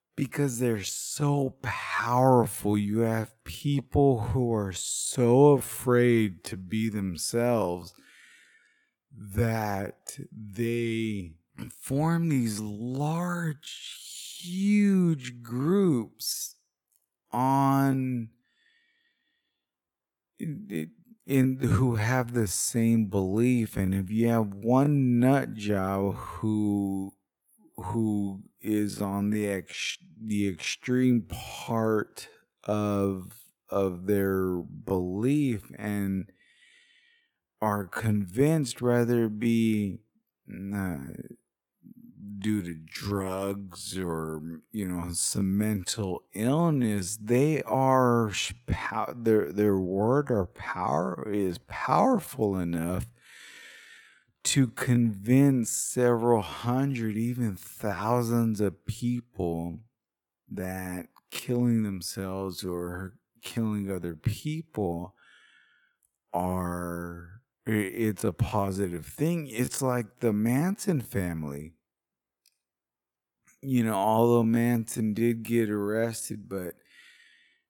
because they're so powerful. You have people who are so afraid to be themselves. That they form these large, huge groups on, in, in, who have the same belief, and if you have one nut job who who is on the ex- the extreme part of of their belief and are convinced, whether it be uh, due to drugs or you know some mental illness, they are their their word or power is powerful enough to convince several hundred, even thousands of people. That killing themselves or killing other people are—it's a positive thing. It's like the Manson family. You know, although Manson did get arrested, but